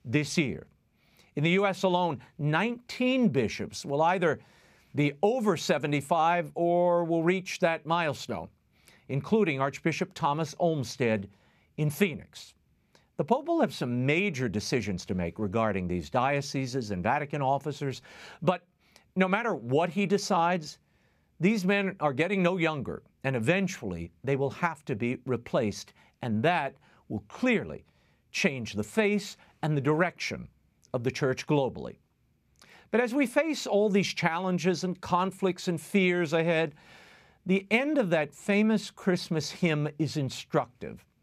This year. In the U.S. alone, 19 bishops will either be over 75 or will reach that milestone, including Archbishop Thomas Olmsted in Phoenix. The Pope will have some major decisions to make regarding these dioceses and Vatican officers, but no matter what he decides, these men are getting no younger, and eventually they will have to be replaced, and that will clearly change the face. And the direction of the church globally. But as we face all these challenges and conflicts and fears ahead, the end of that famous Christmas hymn is instructive